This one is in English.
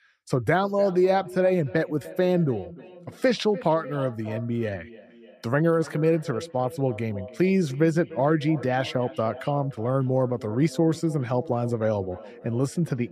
So, download the app today and bet with FanDuel, official partner of the NBA. The Ringer is committed to responsible gaming. Please visit rg help.com to learn more about the resources and helplines available and listen to the